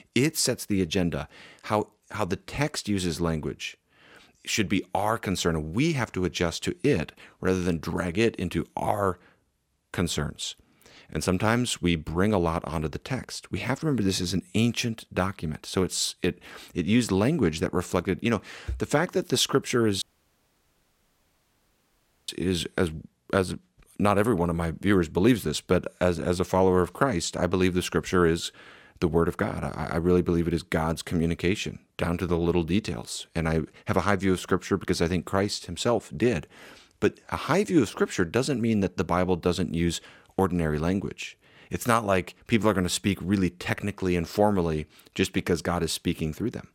it sets the agenda how how the text uses language should be our concern we have to adjust to it rather than drag it into our concerns and sometimes we bring a lot onto the text we have to remember this is an ancient document so it's it it used language that reflected you know the fact that the scripture is is as as not every one of my viewers believes this, but as, as a follower of Christ, I believe the scripture is the word of God. I, I really believe it is God's communication down to the little details. And I have a high view of scripture because I think Christ himself did. But a high view of scripture doesn't mean that the Bible doesn't use ordinary language. It's not like people are going to speak really technically and formally just because God is speaking through them.